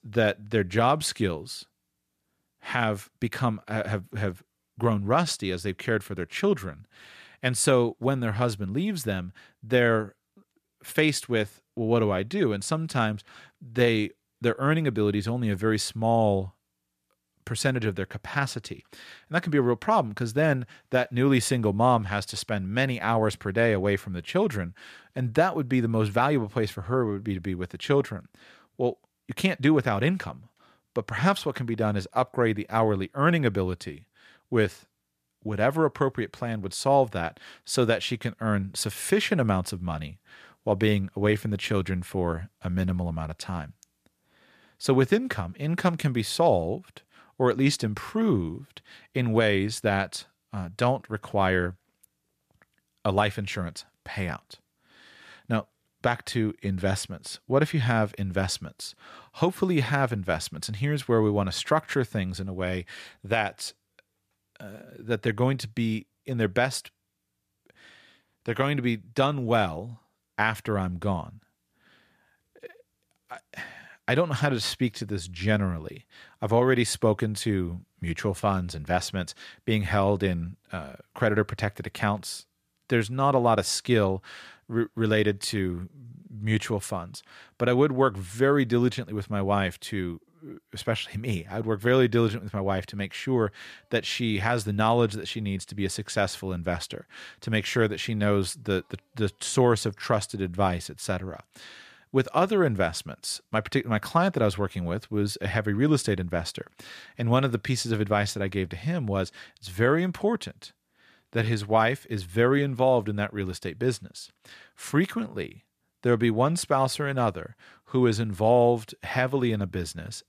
that their job skills have become uh, have have grown rusty as they've cared for their children, and so when their husband leaves them, they're faced with well, what do I do? And sometimes they their earning ability is only a very small percentage of their capacity. And that can be a real problem because then that newly single mom has to spend many hours per day away from the children and that would be the most valuable place for her would be to be with the children. Well, you can't do without income. But perhaps what can be done is upgrade the hourly earning ability with whatever appropriate plan would solve that so that she can earn sufficient amounts of money while being away from the children for a minimal amount of time. So with income, income can be solved or at least improved in ways that uh, don't require a life insurance payout. Now, back to investments. What if you have investments? Hopefully you have investments, and here's where we want to structure things in a way that uh, that they're going to be in their best they're going to be done well after I'm gone. I, I, I don't know how to speak to this generally. I've already spoken to mutual funds, investments, being held in uh, creditor-protected accounts. There's not a lot of skill r- related to mutual funds. But I would work very diligently with my wife to, especially me, I'd work very diligently with my wife to make sure that she has the knowledge that she needs to be a successful investor, to make sure that she knows the the, the source of trusted advice, etc., with other investments, my, particular, my client that I was working with was a heavy real estate investor. And one of the pieces of advice that I gave to him was it's very important that his wife is very involved in that real estate business. Frequently, there'll be one spouse or another who is involved heavily in a business,